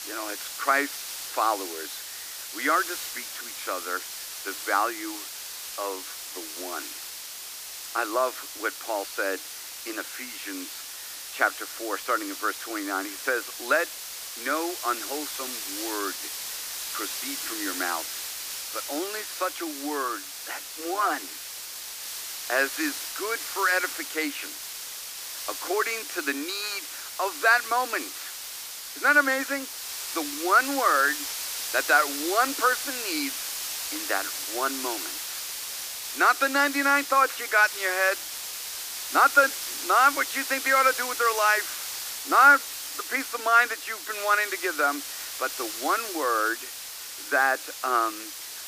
you know as christ's followers we are to speak to each other the value of the one i love what paul said in ephesians chapter four starting in verse 29 he says let no unwholesome word proceed from your mouth but only such a word that one as is good for edification according to the need of that moment isn't that amazing the one word that that one person needs in that one moment not the 99 thoughts you got in your head not the not what you think they ought to do with their life not the peace of mind that you've been wanting to give them but the one word that um,